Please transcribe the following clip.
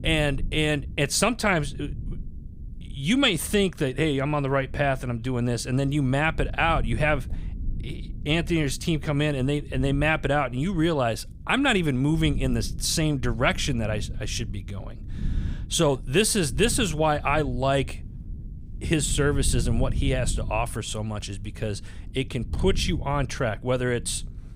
and and, and sometimes it, you may think that hey, I'm on the right path and I'm doing this, and then you map it out. You have Anthony and his team come in and they and they map it out, and you realize I'm not even moving in the same direction that I, I should be going. So this is this is why I like his services and what he has to offer so much is because it can put you on track. Whether it's